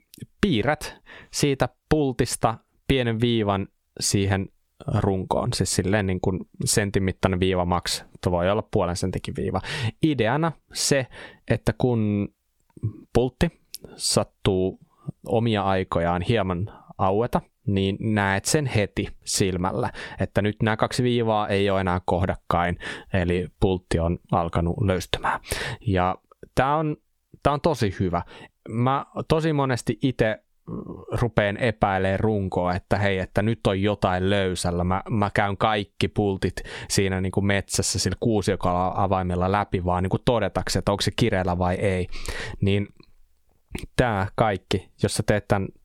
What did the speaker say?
piirät siitä pultista pienen viivan siihen runkoon. Siis silleen niin kuin sentin mittainen viiva maks, tuo voi olla puolen sentikin viiva. Ideana se, että kun pultti sattuu omia aikojaan hieman aueta, niin näet sen heti silmällä, että nyt nämä kaksi viivaa ei ole enää kohdakkain, eli pultti on alkanut löystymään. Ja tämä on, tämä on tosi hyvä. Mä tosi monesti itse rupeen epäilee runkoa, että hei, että nyt on jotain löysällä. Mä, mä käyn kaikki pultit siinä niin kuin metsässä, sillä kuusiokala-avaimella läpi, vaan niin todetakseen, että onko se kireellä vai ei. Niin tämä kaikki, jos sä teet tämän